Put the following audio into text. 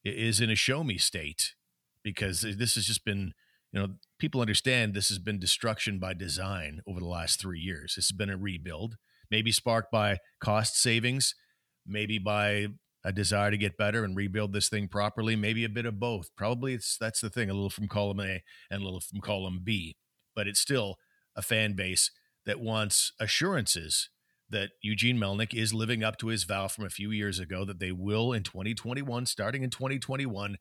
is in a show me state because this has just been you know people understand this has been destruction by design over the last 3 years This has been a rebuild maybe sparked by cost savings maybe by a desire to get better and rebuild this thing properly maybe a bit of both probably it's that's the thing a little from column a and a little from column b but it's still a fan base that wants assurances that Eugene Melnick is living up to his vow from a few years ago that they will in 2021 starting in 2021